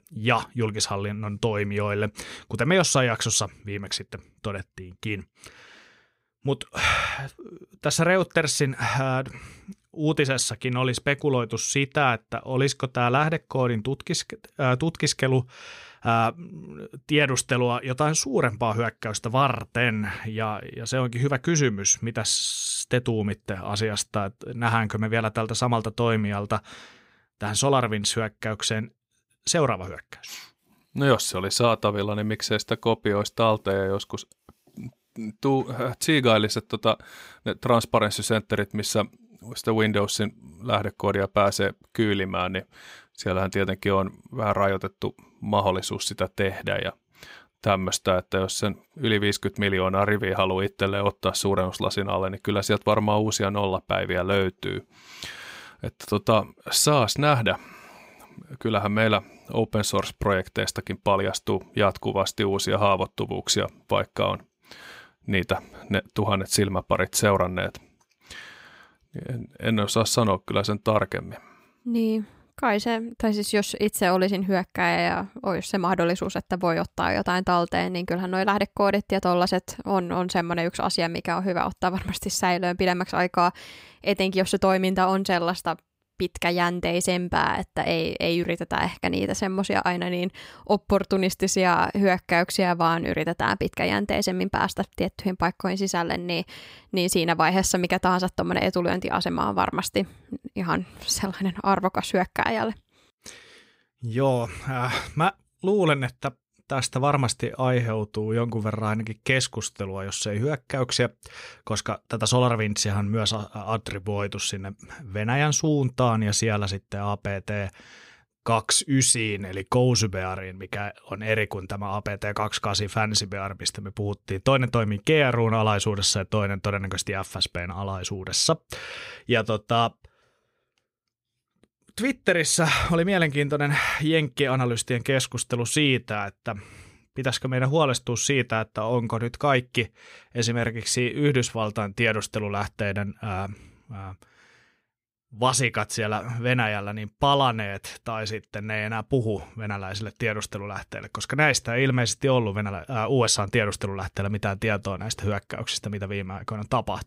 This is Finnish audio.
ja julkishallinnon toimijoille, kuten me jossain jaksossa viimeksi sitten todettiinkin. Mutta tässä Reutersin äh, uutisessakin oli spekuloitu sitä, että olisiko tämä lähdekoodin tutkiske, äh, tutkiskelu tiedustelua jotain suurempaa hyökkäystä varten ja, ja se onkin hyvä kysymys, mitä te tuumitte asiasta, että nähdäänkö me vielä tältä samalta toimijalta tähän SolarWinds-hyökkäykseen seuraava hyökkäys? No jos se oli saatavilla, niin miksei sitä kopioisi talteen joskus tsiigailisi ne missä Windowsin lähdekoodia pääsee kyylimään, niin siellähän tietenkin on vähän rajoitettu mahdollisuus sitä tehdä ja tämmöistä, että jos sen yli 50 miljoonaa riviä haluaa itselleen ottaa suurennuslasin alle, niin kyllä sieltä varmaan uusia nollapäiviä löytyy. Että tota, saas nähdä. Kyllähän meillä open source-projekteistakin paljastuu jatkuvasti uusia haavoittuvuuksia, vaikka on niitä ne tuhannet silmäparit seuranneet. En, en osaa sanoa kyllä sen tarkemmin. Niin, Kai se, tai siis jos itse olisin hyökkäjä ja olisi se mahdollisuus, että voi ottaa jotain talteen, niin kyllähän nuo lähdekoodit ja tollaiset on, on semmoinen yksi asia, mikä on hyvä ottaa varmasti säilöön pidemmäksi aikaa, etenkin jos se toiminta on sellaista, pitkäjänteisempää, että ei, ei yritetä ehkä niitä semmoisia aina niin opportunistisia hyökkäyksiä, vaan yritetään pitkäjänteisemmin päästä tiettyihin paikkoihin sisälle, niin, niin siinä vaiheessa mikä tahansa tuommoinen etulyöntiasema on varmasti ihan sellainen arvokas hyökkääjälle. Joo, äh, mä luulen, että tästä varmasti aiheutuu jonkun verran ainakin keskustelua, jos ei hyökkäyksiä, koska tätä SolarWindsia on myös attribuoitu sinne Venäjän suuntaan ja siellä sitten apt 29 eli Kousybeariin, mikä on eri kuin tämä APT28 Fansybear, mistä me puhuttiin. Toinen toimii GRUn alaisuudessa ja toinen todennäköisesti FSBn alaisuudessa. Ja tota, Twitterissä oli mielenkiintoinen jenkkianalystien keskustelu siitä, että pitäisikö meidän huolestua siitä, että onko nyt kaikki esimerkiksi Yhdysvaltain tiedustelulähteiden vasikat siellä Venäjällä niin palaneet tai sitten ne ei enää puhu venäläisille tiedustelulähteille, koska näistä ei ilmeisesti ollut USA:n tiedustelulähteillä mitään tietoa näistä hyökkäyksistä, mitä viime aikoina on